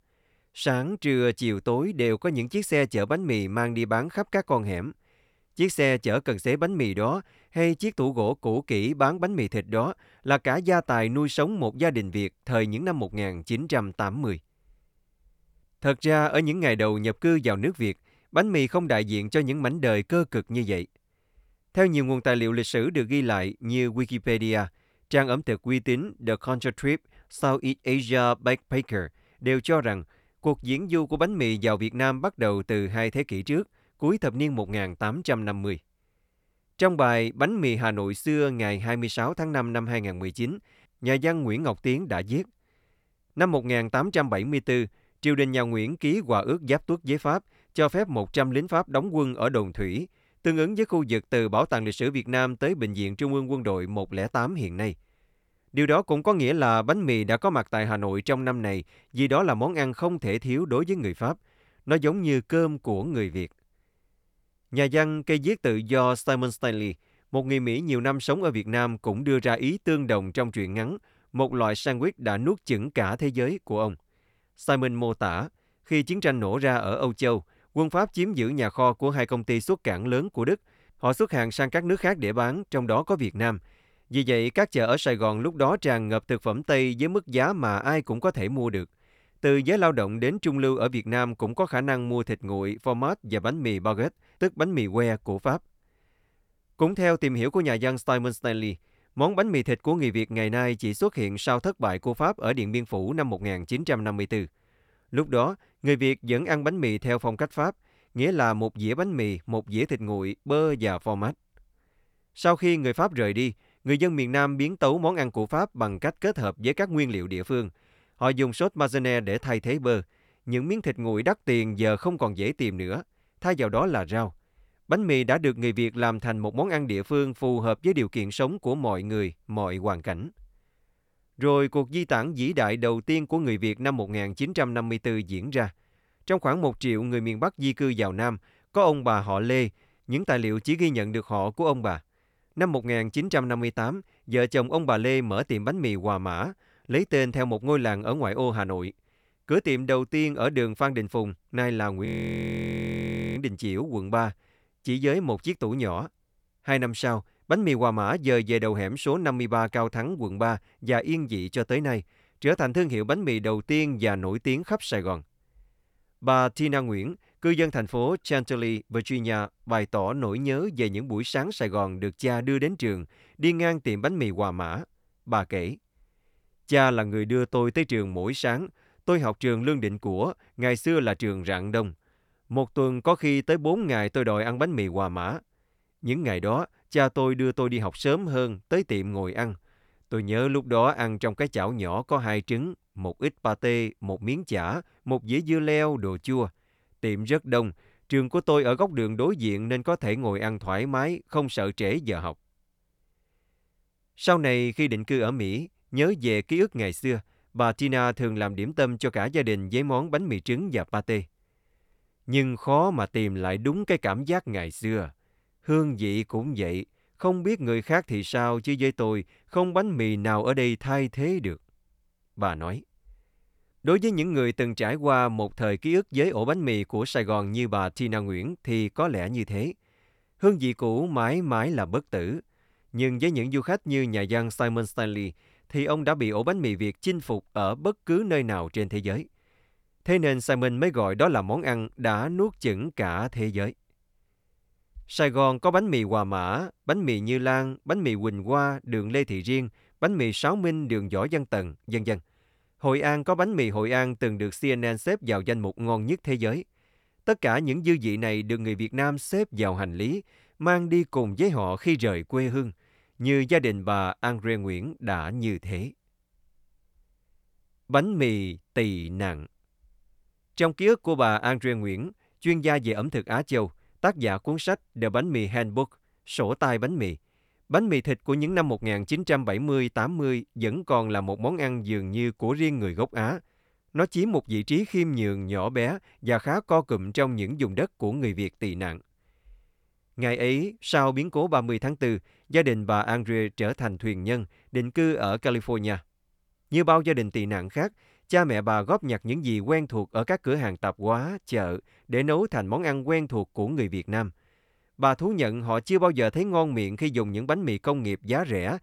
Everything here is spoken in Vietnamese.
Sáng, trưa, chiều, tối đều có những chiếc xe chở bánh mì mang đi bán khắp các con hẻm, chiếc xe chở cần xế bánh mì đó hay chiếc tủ gỗ cũ kỹ bán bánh mì thịt đó là cả gia tài nuôi sống một gia đình Việt thời những năm 1980. Thật ra ở những ngày đầu nhập cư vào nước Việt, bánh mì không đại diện cho những mảnh đời cơ cực như vậy. Theo nhiều nguồn tài liệu lịch sử được ghi lại như Wikipedia, trang ẩm thực uy tín The Contra Trip, South East Asia Baker đều cho rằng cuộc diễn du của bánh mì vào Việt Nam bắt đầu từ hai thế kỷ trước cuối thập niên 1850. Trong bài Bánh mì Hà Nội xưa ngày 26 tháng 5 năm 2019, nhà văn Nguyễn Ngọc Tiến đã viết. Năm 1874, triều đình nhà Nguyễn ký hòa ước giáp tuất với Pháp cho phép 100 lính Pháp đóng quân ở Đồn Thủy, tương ứng với khu vực từ Bảo tàng lịch sử Việt Nam tới Bệnh viện Trung ương quân đội 108 hiện nay. Điều đó cũng có nghĩa là bánh mì đã có mặt tại Hà Nội trong năm này vì đó là món ăn không thể thiếu đối với người Pháp. Nó giống như cơm của người Việt. Nhà văn cây viết tự do Simon Stanley, một người Mỹ nhiều năm sống ở Việt Nam cũng đưa ra ý tương đồng trong truyện ngắn, một loại sandwich đã nuốt chửng cả thế giới của ông. Simon mô tả, khi chiến tranh nổ ra ở Âu Châu, quân Pháp chiếm giữ nhà kho của hai công ty xuất cảng lớn của Đức. Họ xuất hàng sang các nước khác để bán, trong đó có Việt Nam. Vì vậy, các chợ ở Sài Gòn lúc đó tràn ngập thực phẩm Tây với mức giá mà ai cũng có thể mua được. Từ giới lao động đến trung lưu ở Việt Nam cũng có khả năng mua thịt nguội, format và bánh mì baguette, tức bánh mì que của Pháp. Cũng theo tìm hiểu của nhà dân Simon Stanley, món bánh mì thịt của người Việt ngày nay chỉ xuất hiện sau thất bại của Pháp ở Điện Biên Phủ năm 1954. Lúc đó, người Việt vẫn ăn bánh mì theo phong cách Pháp, nghĩa là một dĩa bánh mì, một dĩa thịt nguội, bơ và format. Sau khi người Pháp rời đi, người dân miền Nam biến tấu món ăn của Pháp bằng cách kết hợp với các nguyên liệu địa phương, Họ dùng sốt margarine để thay thế bơ. Những miếng thịt nguội đắt tiền giờ không còn dễ tìm nữa. Thay vào đó là rau. Bánh mì đã được người Việt làm thành một món ăn địa phương phù hợp với điều kiện sống của mọi người, mọi hoàn cảnh. Rồi cuộc di tản vĩ đại đầu tiên của người Việt năm 1954 diễn ra. Trong khoảng một triệu người miền Bắc di cư vào Nam, có ông bà họ Lê. Những tài liệu chỉ ghi nhận được họ của ông bà. Năm 1958, vợ chồng ông bà Lê mở tiệm bánh mì Hòa Mã, lấy tên theo một ngôi làng ở ngoại ô Hà Nội. Cửa tiệm đầu tiên ở đường Phan Đình Phùng, nay là Nguyễn Đình Chiểu, quận 3, chỉ với một chiếc tủ nhỏ. Hai năm sau, bánh mì hòa mã dời về đầu hẻm số 53 Cao Thắng, quận 3 và yên dị cho tới nay, trở thành thương hiệu bánh mì đầu tiên và nổi tiếng khắp Sài Gòn. Bà Tina Nguyễn, cư dân thành phố Chantilly, Virginia, bày tỏ nỗi nhớ về những buổi sáng Sài Gòn được cha đưa đến trường, đi ngang tiệm bánh mì hòa mã. Bà kể, cha là người đưa tôi tới trường mỗi sáng tôi học trường lương định của ngày xưa là trường rạng đông một tuần có khi tới bốn ngày tôi đòi ăn bánh mì hòa mã những ngày đó cha tôi đưa tôi đi học sớm hơn tới tiệm ngồi ăn tôi nhớ lúc đó ăn trong cái chảo nhỏ có hai trứng một ít pate một miếng chả một dĩa dưa leo đồ chua tiệm rất đông trường của tôi ở góc đường đối diện nên có thể ngồi ăn thoải mái không sợ trễ giờ học sau này khi định cư ở mỹ Nhớ về ký ức ngày xưa, bà Tina thường làm điểm tâm cho cả gia đình với món bánh mì trứng và pate. Nhưng khó mà tìm lại đúng cái cảm giác ngày xưa. Hương vị cũng vậy, không biết người khác thì sao chứ với tôi không bánh mì nào ở đây thay thế được. Bà nói, đối với những người từng trải qua một thời ký ức với ổ bánh mì của Sài Gòn như bà Tina Nguyễn thì có lẽ như thế. Hương vị cũ mãi mãi là bất tử. Nhưng với những du khách như nhà dân Simon Stanley, thì ông đã bị ổ bánh mì Việt chinh phục ở bất cứ nơi nào trên thế giới. Thế nên Simon mới gọi đó là món ăn đã nuốt chửng cả thế giới. Sài Gòn có bánh mì Hòa Mã, bánh mì Như Lan, bánh mì Quỳnh Hoa, đường Lê Thị Riêng, bánh mì Sáu Minh, đường Võ Văn Tần, dân dân. Hội An có bánh mì Hội An từng được CNN xếp vào danh mục ngon nhất thế giới. Tất cả những dư vị này được người Việt Nam xếp vào hành lý, mang đi cùng với họ khi rời quê hương, như gia đình bà Andrea Nguyễn đã như thế. Bánh mì tỳ nặng. Trong ký ức của bà Andrea Nguyễn, chuyên gia về ẩm thực Á Châu, tác giả cuốn sách The Bánh Mì Handbook, Sổ tay Bánh Mì, Bánh mì thịt của những năm 1970-80 vẫn còn là một món ăn dường như của riêng người gốc Á. Nó chiếm một vị trí khiêm nhường nhỏ bé và khá co cụm trong những vùng đất của người Việt tị nạn. Ngày ấy, sau biến cố 30 tháng 4, gia đình bà Andrea trở thành thuyền nhân, định cư ở California. Như bao gia đình tị nạn khác, cha mẹ bà góp nhặt những gì quen thuộc ở các cửa hàng tạp hóa, chợ để nấu thành món ăn quen thuộc của người Việt Nam. Bà thú nhận họ chưa bao giờ thấy ngon miệng khi dùng những bánh mì công nghiệp giá rẻ